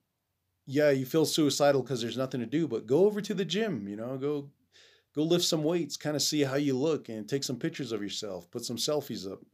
yeah you feel suicidal cuz there's nothing to do but go over to the gym you know go go lift some weights, kind of see how you look and take some pictures of yourself, put some selfies up.